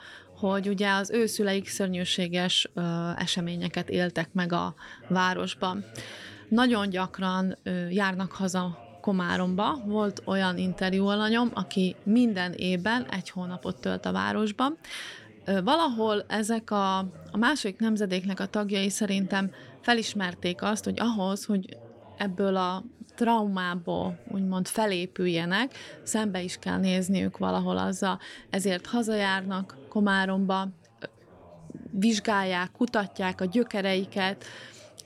hogy ugye az ő szüleik szörnyűséges eseményeket éltek meg a városban. Nagyon gyakran járnak haza, Komáromba. Volt olyan alanyom, aki minden évben egy hónapot tölt a városban. Valahol ezek a, a másik nemzedéknek a tagjai szerintem felismerték azt, hogy ahhoz, hogy ebből a traumából úgymond felépüljenek, szembe is kell nézniük valahol azzal. Ezért hazajárnak Komáromba, vizsgálják, kutatják a gyökereiket,